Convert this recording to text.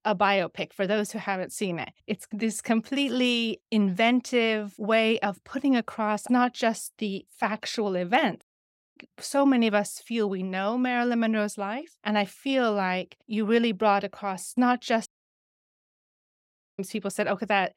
a biopic for those who haven't seen it. It's this completely inventive way of putting across not just the factual events. think so many of us feel we know Marilyn Monroe's life. And I feel like you really brought across not just Sometimes people said, okay, oh, that